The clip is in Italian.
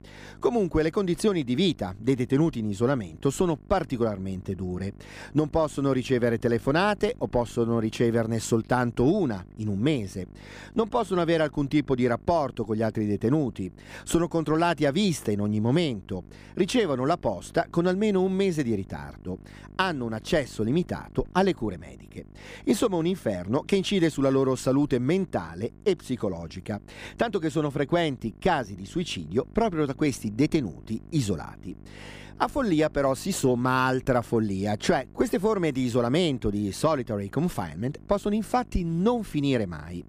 Comunque le condizioni di vita dei detenuti in isolamento sono particolarmente dure. Non possono ricevere telefonate o possono riceverne soltanto una in un mese. Non possono avere alcun tipo di rapporto con gli altri detenuti. Sono controllati a vista in ogni momento. Ricevono la posta con almeno un mese di ritardo. Hanno un accesso limitato alle cure mediche. Insomma un inferno che incide sulla loro salute mentale e psicologica, tanto che sono frequenti casi di suicidio proprio da questi detenuti isolati. A follia però si somma altra follia, cioè queste forme di isolamento, di solitary confinement, possono infatti non finire mai.